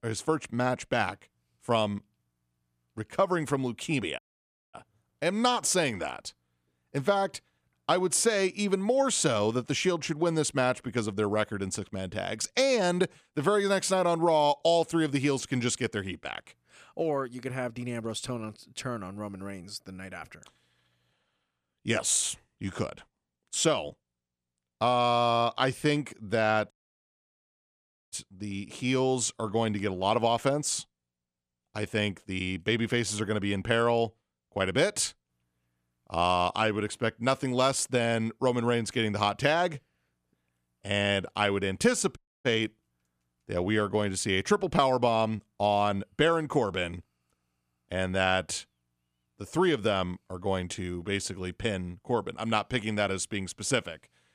his first match back from recovering from leukemia. I'm not saying that. In fact i would say even more so that the shield should win this match because of their record in six-man tags and the very next night on raw all three of the heels can just get their heat back or you could have dean ambrose turn on roman reigns the night after yes you could so uh, i think that the heels are going to get a lot of offense i think the baby faces are going to be in peril quite a bit uh, i would expect nothing less than roman reigns getting the hot tag and i would anticipate that we are going to see a triple power bomb on baron corbin and that the three of them are going to basically pin corbin i'm not picking that as being specific